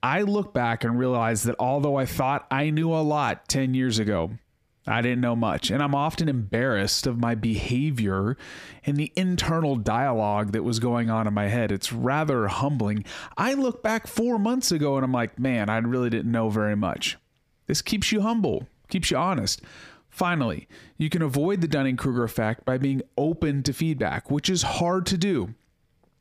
I look back and realize that although I thought I knew a lot 10 years ago, I didn't know much, and I'm often embarrassed of my behavior and the internal dialogue that was going on in my head. It's rather humbling. I look back four months ago and I'm like, man, I really didn't know very much. This keeps you humble, keeps you honest. Finally, you can avoid the Dunning Kruger effect by being open to feedback, which is hard to do.